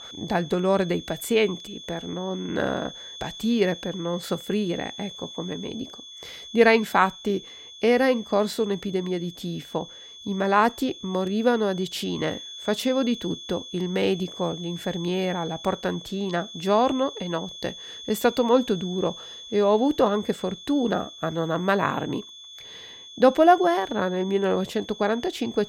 dal dolore dei pazienti per non uh, patire, per non soffrire, ecco, come medico. Dirà infatti: era in corso un'epidemia di tifo. I malati morivano a decine, facevo di tutto, il medico, l'infermiera, la portantina, giorno e notte. È stato molto duro e ho avuto anche fortuna a non ammalarmi. Dopo la guerra, nel 1945,